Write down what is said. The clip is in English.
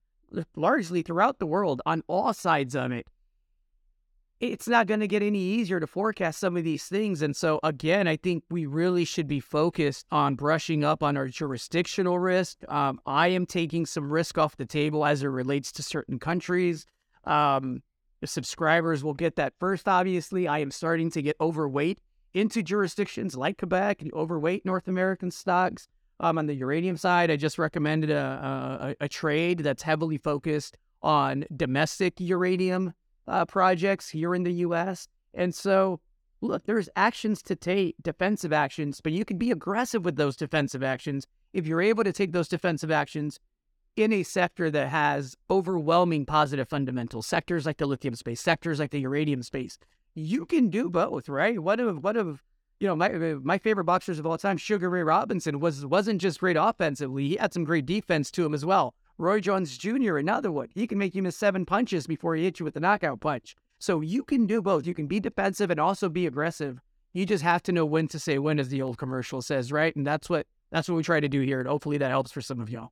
largely throughout the world, on all sides of it, it's not going to get any easier to forecast some of these things. And so, again, I think we really should be focused on brushing up on our jurisdictional risk. Um, I am taking some risk off the table as it relates to certain countries. Um, subscribers will get that first. Obviously, I am starting to get overweight into jurisdictions like Quebec and overweight North American stocks um, on the uranium side. I just recommended a, a, a trade that's heavily focused on domestic uranium uh projects here in the US. And so look, there's actions to take, defensive actions, but you can be aggressive with those defensive actions if you're able to take those defensive actions in a sector that has overwhelming positive fundamental sectors like the lithium space, sectors like the uranium space. You can do both, right? What of what of, you know, my my favorite boxers of all time, Sugar Ray Robinson, was wasn't just great offensively. He had some great defense to him as well. Roy Jones Jr., another one. He can make you miss seven punches before he hits you with the knockout punch. So you can do both. You can be defensive and also be aggressive. You just have to know when to say when, as the old commercial says, right? And that's what that's what we try to do here. And hopefully that helps for some of